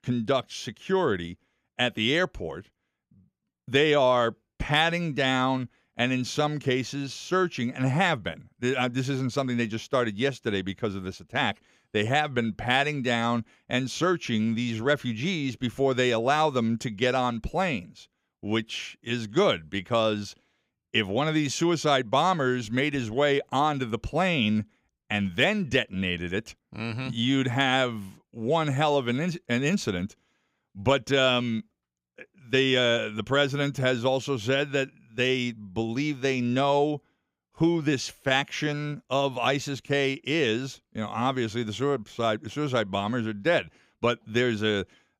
conduct security at the airport. They are padding down and, in some cases, searching and have been. This isn't something they just started yesterday because of this attack. They have been padding down and searching these refugees before they allow them to get on planes, which is good because. If one of these suicide bombers made his way onto the plane and then detonated it, mm-hmm. you'd have one hell of an, in, an incident. But um, the uh, the president has also said that they believe they know who this faction of ISIS K is. You know, obviously the suicide suicide bombers are dead, but there's a